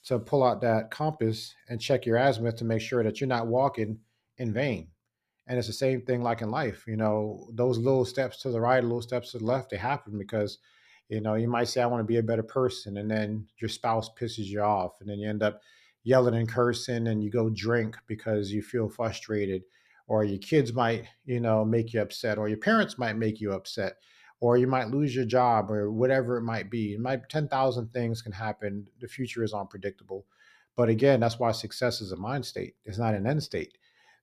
to pull out that compass and check your azimuth to make sure that you're not walking in vain. And it's the same thing like in life, you know, those little steps to the right, little steps to the left, they happen because, you know, you might say, I want to be a better person and then your spouse pisses you off. And then you end up yelling and cursing and you go drink because you feel frustrated or your kids might, you know, make you upset or your parents might make you upset, or you might lose your job or whatever it might be. It might 10,000 things can happen. The future is unpredictable. But again, that's why success is a mind state. It's not an end state